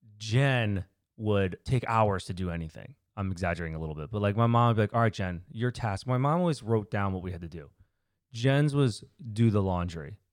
Jen would take hours to do anything. I'm exaggerating a little bit, but like my mom would be like, "All right, Jen, your task." My mom always wrote down what we had to do. Jen's was do the laundry.